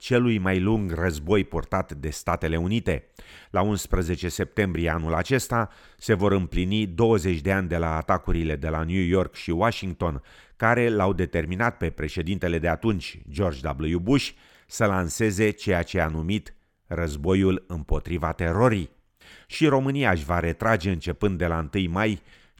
celui mai lung război portat de Statele Unite. La 11 septembrie anul acesta, se vor împlini 20 de ani de la atacurile de la New York și Washington, care l-au determinat pe președintele de atunci, George W. Bush, să lanseze ceea ce a numit Războiul împotriva terorii. Și România își va retrage, începând de la 1 mai,